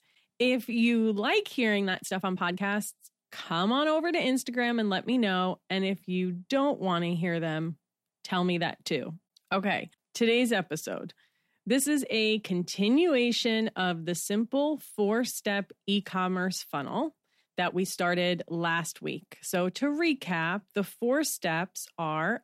If you like hearing that stuff on podcasts, come on over to Instagram and let me know. And if you don't want to hear them, tell me that too. Okay, today's episode. This is a continuation of the simple four step e commerce funnel that we started last week. So, to recap, the four steps are